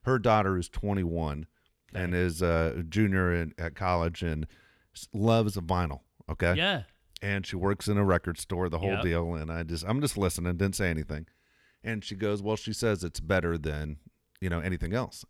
her daughter is 21 okay. and is a junior in, at college and loves a vinyl. Okay, yeah, and she works in a record store, the whole yep. deal. And I just I'm just listening, didn't say anything. And she goes, well, she says it's better than. You Know anything else,